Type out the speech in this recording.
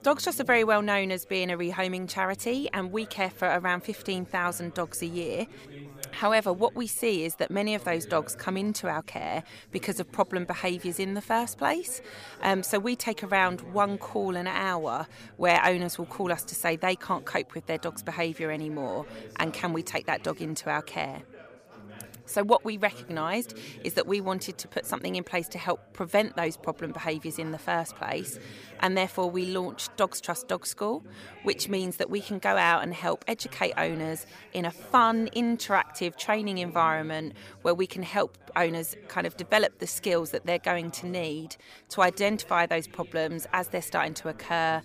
Dogs Trust are very well known as being a rehoming charity and we care for around 15,000 dogs a year. However, what we see is that many of those dogs come into our care because of problem behaviours in the first place. Um, so we take around one call an hour where owners will call us to say they can't cope with their dog's behaviour anymore and can we take that dog into our care. So, what we recognised is that we wanted to put something in place to help prevent those problem behaviours in the first place. And therefore, we launched Dogs Trust Dog School, which means that we can go out and help educate owners in a fun, interactive training environment where we can help owners kind of develop the skills that they're going to need to identify those problems as they're starting to occur